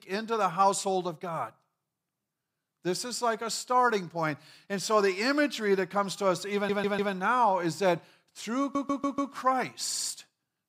into the household of God. This is like a starting point. And so the imagery that comes to us even now is that through Christ,